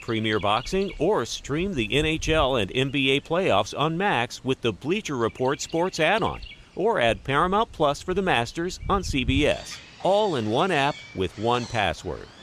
Premier Boxing or stream the NHL and NBA playoffs on Max with the Bleacher Report Sports add-on or add Paramount Plus for the Masters on CBS. All in one app with one password.